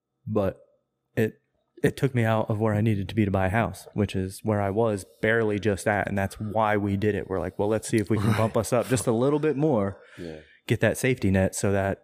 but it it took me out of where I needed to be to buy a house, which is where I was barely just at, and that's why we did it. We're like, well, let's see if we can right. bump us up just a little bit more, yeah. get that safety net, so that